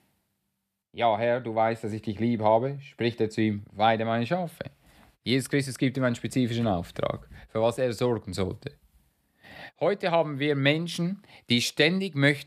Ja, Herr, du weißt, dass ich dich lieb habe, spricht er zu ihm, weide meine Schafe. Jesus Christus gibt ihm einen spezifischen Auftrag, für was er sorgen sollte. Heute haben wir Menschen, die ständig